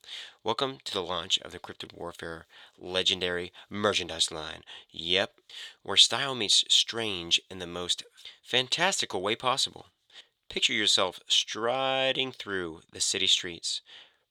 welcome to the launch of the cryptid warfare legendary merchandise line yep where style meets strange in the most fantastical way possible. picture yourself striding through the city streets